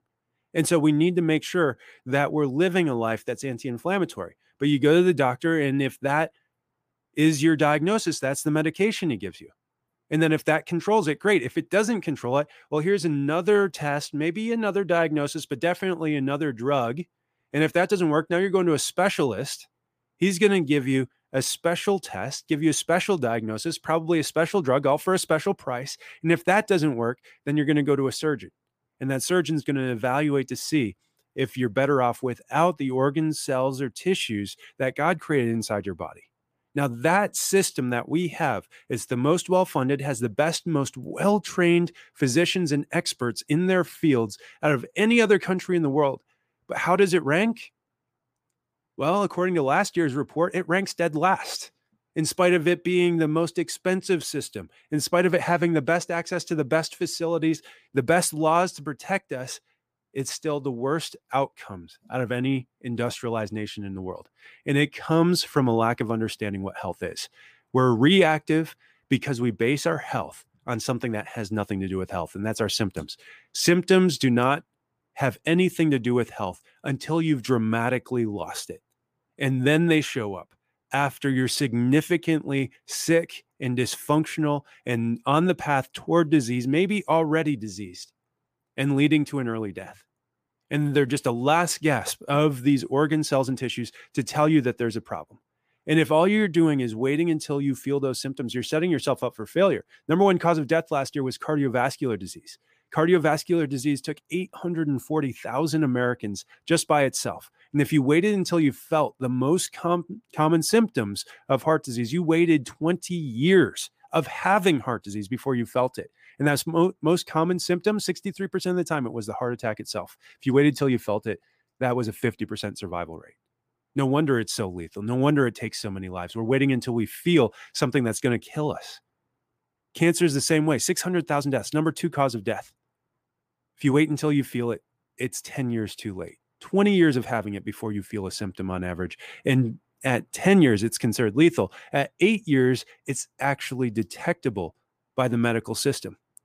And so we need to make sure that we're living a life that's anti-inflammatory. But you go to the doctor and if that is your diagnosis, that's the medication he gives you and then if that controls it great if it doesn't control it well here's another test maybe another diagnosis but definitely another drug and if that doesn't work now you're going to a specialist he's going to give you a special test give you a special diagnosis probably a special drug all for a special price and if that doesn't work then you're going to go to a surgeon and that surgeon's going to evaluate to see if you're better off without the organs cells or tissues that god created inside your body now, that system that we have is the most well funded, has the best, most well trained physicians and experts in their fields out of any other country in the world. But how does it rank? Well, according to last year's report, it ranks dead last in spite of it being the most expensive system, in spite of it having the best access to the best facilities, the best laws to protect us. It's still the worst outcomes out of any industrialized nation in the world. And it comes from a lack of understanding what health is. We're reactive because we base our health on something that has nothing to do with health, and that's our symptoms. Symptoms do not have anything to do with health until you've dramatically lost it. And then they show up after you're significantly sick and dysfunctional and on the path toward disease, maybe already diseased. And leading to an early death. And they're just a last gasp of these organ cells and tissues to tell you that there's a problem. And if all you're doing is waiting until you feel those symptoms, you're setting yourself up for failure. Number one cause of death last year was cardiovascular disease. Cardiovascular disease took 840,000 Americans just by itself. And if you waited until you felt the most com- common symptoms of heart disease, you waited 20 years. Of having heart disease before you felt it, and that's mo- most common symptom. Sixty-three percent of the time, it was the heart attack itself. If you waited till you felt it, that was a fifty percent survival rate. No wonder it's so lethal. No wonder it takes so many lives. We're waiting until we feel something that's going to kill us. Cancer is the same way. Six hundred thousand deaths, number two cause of death. If you wait until you feel it, it's ten years too late. Twenty years of having it before you feel a symptom on average, and. At 10 years, it's considered lethal. At eight years, it's actually detectable by the medical system.